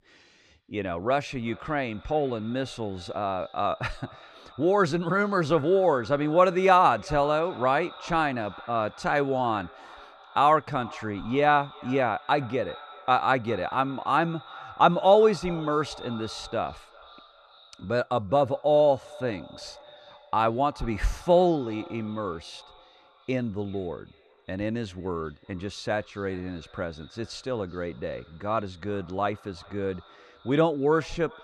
you know, Russia, Ukraine, Poland, missiles, uh, uh, wars, and rumors of wars. I mean, what are the odds? Hello, right? China, uh, Taiwan, our country. Yeah, yeah. I get it. I, I get it. I'm. I'm. I'm always immersed in this stuff. But above all things, I want to be fully immersed in the Lord and in his word and just saturated in his presence. It's still a great day. God is good, life is good. We don't worship